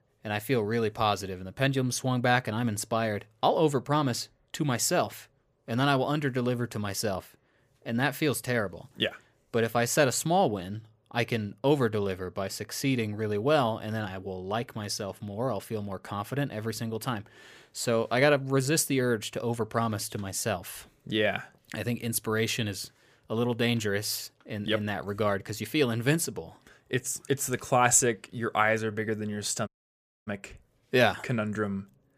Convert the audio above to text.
and i feel really positive and the pendulum swung back and i'm inspired i'll over promise to myself and then i will under deliver to myself and that feels terrible yeah but if i set a small win i can over deliver by succeeding really well and then i will like myself more i'll feel more confident every single time so i gotta resist the urge to over promise to myself yeah i think inspiration is a little dangerous in, yep. in that regard because you feel invincible it's it's the classic your eyes are bigger than your stomach yeah conundrum